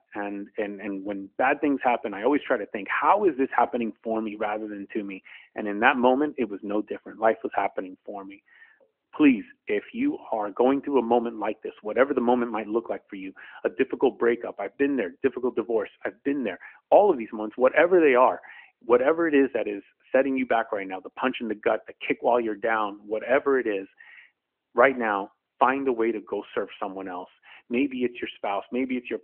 and and and when bad things happen i always try to think how is this happening for me rather than to me and in that moment it was no different life was happening for me Please, if you are going through a moment like this, whatever the moment might look like for you, a difficult breakup, I've been there, difficult divorce, I've been there, all of these moments, whatever they are, whatever it is that is setting you back right now, the punch in the gut, the kick while you're down, whatever it is, right now, find a way to go serve someone else. Maybe it's your spouse, maybe it's your